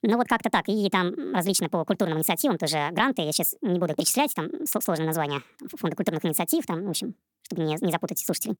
Ну, вот как-то так. И там различные по культурным инициативам, тоже гранты. Я сейчас не буду их перечислять, там сложное название фонда культурных инициатив. Там в общем, чтобы не, не запутать слушателей.